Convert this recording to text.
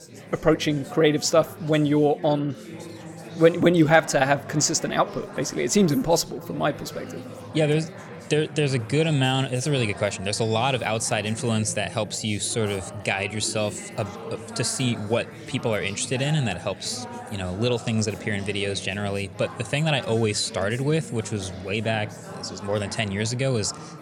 approaching creative stuff when you're on when, when you have to have consistent output basically it seems impossible from my perspective. Yeah there's, there, there's a good amount that's a really good question. There's a lot of outside influence that helps you sort of guide yourself up, up, to see what people are interested in and that helps, you know, little things that appear in videos generally, but the thing that I always started with, which was way back, this was more than 10 years ago is